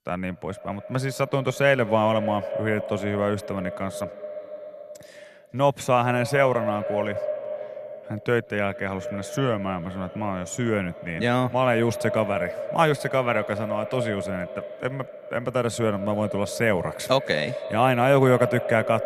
ja niin poispäin. Mutta mä siis satuin tuossa eilen vaan olemaan yhden tosi hyvä ystäväni kanssa. Nopsaa hänen seuranaan, kun oli hän töitten jälkeen halusi mennä syömään. Mä sanoin, että mä oon jo syönyt, niin Joo. mä olen just se kaveri. Mä oon just se kaveri, joka sanoo tosi usein, että en mä, enpä taida syödä, mä voin tulla seuraksi. Okay. Ja aina joku, joka tykkää